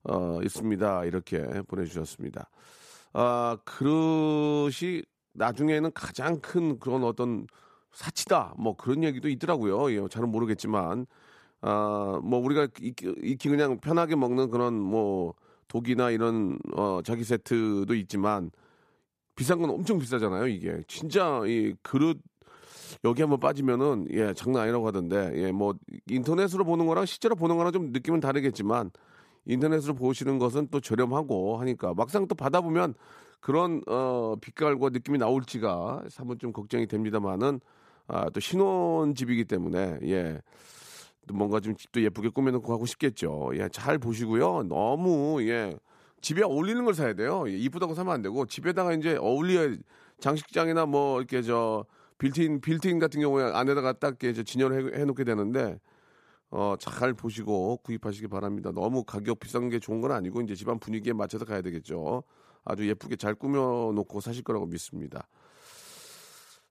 있습니다. 이렇게 보내주셨습니다. 아, 그릇이 나중에는 가장 큰 그런 어떤 사치다. 뭐 그런 얘기도 있더라고요. 예, 잘은 모르겠지만, 아, 뭐 우리가 익히 그냥 편하게 먹는 그런 뭐 독이나 이런 어, 자기 세트도 있지만, 비싼 건 엄청 비싸잖아요. 이게. 진짜 이 그릇. 여기 한번 빠지면은 예 장난 아니라고 하던데 예뭐 인터넷으로 보는 거랑 실제로 보는 거랑 좀 느낌은 다르겠지만 인터넷으로 보시는 것은 또 저렴하고 하니까 막상 또 받아 보면 그런 어 빛깔과 느낌이 나올지가 한번 좀 걱정이 됩니다만은 아또 신혼 집이기 때문에 예또 뭔가 좀 집도 예쁘게 꾸며놓고 하고 싶겠죠 예잘 보시고요 너무 예 집에 어울리는 걸 사야 돼요 예 이쁘다고 사면 안 되고 집에다가 이제 어울려야 장식장이나 뭐 이렇게 저 빌트인, 빌트 같은 경우에 안에다가 딱 이제 진열해 놓게 되는데, 어, 잘 보시고 구입하시기 바랍니다. 너무 가격 비싼 게 좋은 건 아니고, 이제 집안 분위기에 맞춰서 가야 되겠죠. 아주 예쁘게 잘 꾸며놓고 사실 거라고 믿습니다.